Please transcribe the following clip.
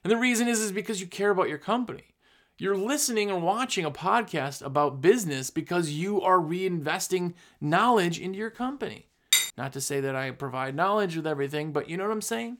And the reason is, is because you care about your company. You're listening or watching a podcast about business because you are reinvesting knowledge into your company. Not to say that I provide knowledge with everything, but you know what I'm saying?